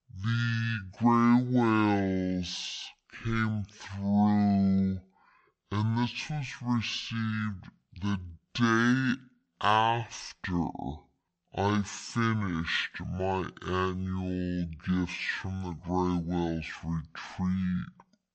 the gray whales came through, and this was received the day after I finished my annual Gifts from the Gray Whales retreat